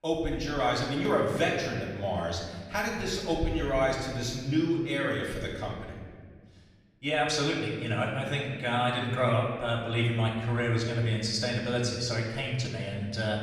opened your eyes. I mean, you're a veteran at Mars. How did this open your eyes to this new area for the company? Yeah, absolutely. You know, I think uh, I didn't grow up uh, believing my career was going to be in sustainability, so it came to me, and